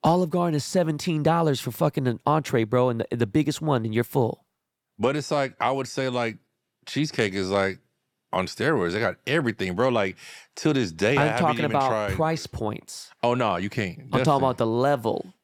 Olive Garden is $17 for fucking an entree, bro, and the, the biggest one, and you're full. But it's like, I would say like, Cheesecake is like, on steroids, they got everything, bro. Like till this day, I'm I talking even about tried. price points. Oh no, you can't. I'm That's talking it. about the level.